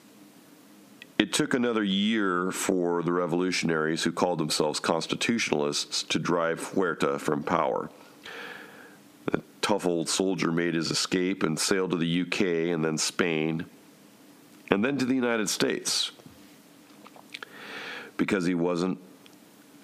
it took another year for the revolutionaries who called themselves constitutionalists to drive huerta from power the tough old soldier made his escape and sailed to the uk and then spain. And then to the United States, because he wasn't